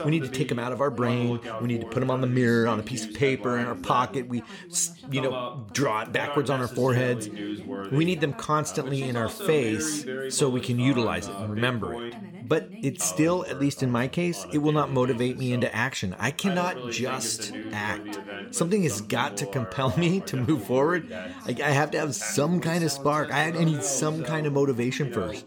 We need to take them out of our brain. We need to put them on the mirror, on a piece of paper, in our pocket. We, you know, draw it backwards on our foreheads. We need them constantly in our face so we can utilize it and remember it. But it's still, at least in my case, it will not motivate me into action. I cannot just act. Something has got to compel me to move forward. I, I have to have some kind of spark. I need some kind of motivation first.